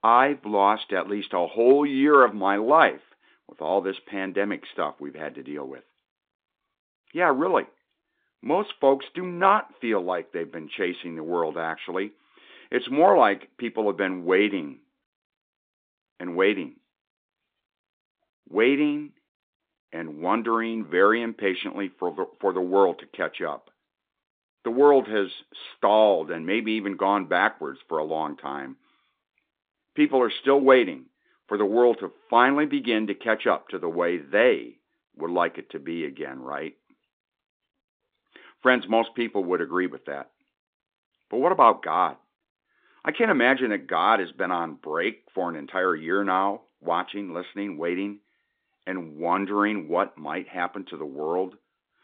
I've lost at least a whole year of my life with all this pandemic stuff we've had to deal with. Yeah, really. Most folks do not feel like they've been chasing the world, actually. It's more like people have been waiting and waiting, waiting and wondering very impatiently for the, for the world to catch up the world has stalled and maybe even gone backwards for a long time people are still waiting for the world to finally begin to catch up to the way they would like it to be again right friends most people would agree with that but what about god i can't imagine that god has been on break for an entire year now watching listening waiting and wondering what might happen to the world.